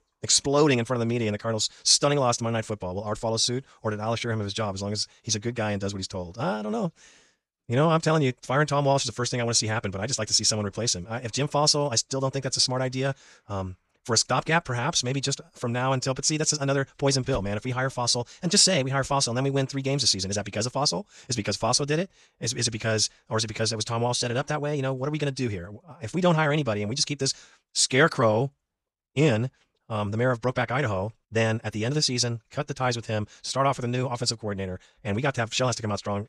exploding in front of the media in the Cardinals' stunning loss to Monday Night Football. Will Art follow suit, or did Al assure him of his job as long as he's a good guy and does what he's told? I don't know. You know, I'm telling you, firing Tom Walsh is the first thing I want to see happen, but I just like to see someone replace him. I, if Jim Fossil, I still don't think that's a smart idea. Um, for a stopgap, perhaps, maybe just from now until. But see, that's another poison pill, man. If we hire Fossil and just say we hire Fossil and then we win three games a season, is that because of Fossil? Is it because Fossil did it? Is is it because. Or is it because it was Tom Walsh set it up that way? You know, what are we going to do here? If we don't hire anybody and we just keep this scarecrow in um, the mayor of Brokeback, Idaho, then at the end of the season, cut the ties with him, start off with a new offensive coordinator. And we got to have, Shell has to come out strong